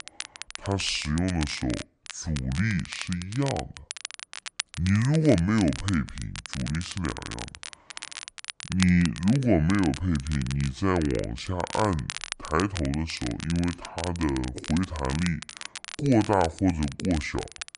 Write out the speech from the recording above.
，它使用的时候阻力是一样的。你如果没有配平，阻力是两样的。你如果没有配平，你在往下按抬头的时候，因为它的回弹力过大或者过小